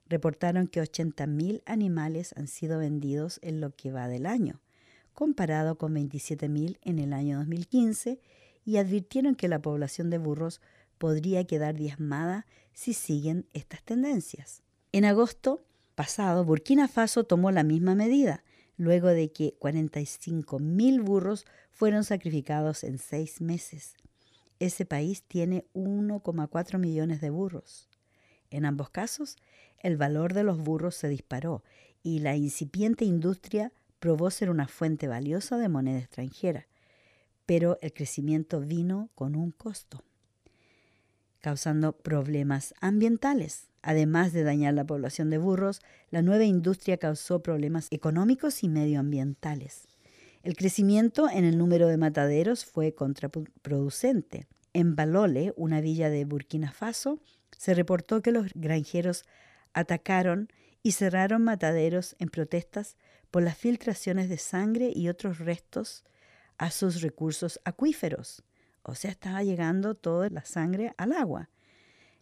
Reportaron que 80.000 animales han sido vendidos en lo que va del año, comparado con 27.000 en el año 2015, y advirtieron que la población de burros podría quedar diezmada si siguen estas tendencias. En agosto pasado, Burkina Faso tomó la misma medida, luego de que 45.000 burros fueron sacrificados en seis meses. Ese país tiene 1,4 millones de burros. En ambos casos, el valor de los burros se disparó y la incipiente industria probó ser una fuente valiosa de moneda extranjera. Pero el crecimiento vino con un costo, causando problemas ambientales. Además de dañar la población de burros, la nueva industria causó problemas económicos y medioambientales. El crecimiento en el número de mataderos fue contraproducente. En Balole, una villa de Burkina Faso, se reportó que los granjeros Atacaron y cerraron mataderos en protestas por las filtraciones de sangre y otros restos a sus recursos acuíferos. O sea, estaba llegando toda la sangre al agua.